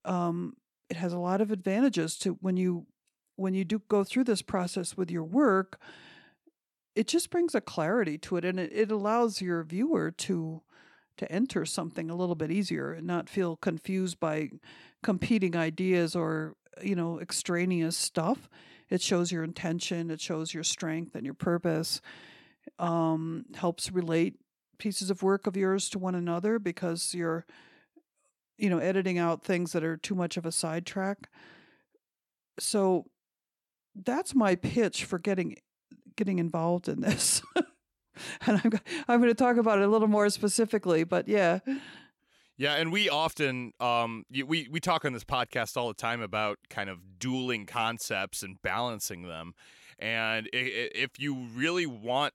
um, it has a lot of advantages to when you when you do go through this process with your work. It just brings a clarity to it, and it, it allows your viewer to to enter something a little bit easier and not feel confused by competing ideas or. You know extraneous stuff. It shows your intention. It shows your strength and your purpose. Um, helps relate pieces of work of yours to one another because you're, you know, editing out things that are too much of a sidetrack. So, that's my pitch for getting, getting involved in this. and I'm, I'm going to talk about it a little more specifically. But yeah. Yeah, and we often um, we we talk on this podcast all the time about kind of dueling concepts and balancing them. And if you really want